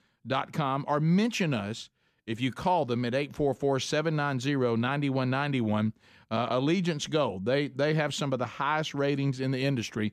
or mention us if you call them at 844-790-9191, uh, Allegiance Gold. They, they have some of the highest ratings in the industry.